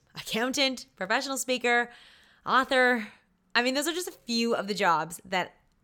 accountant, professional speaker, author. I mean, those are just a few of the jobs that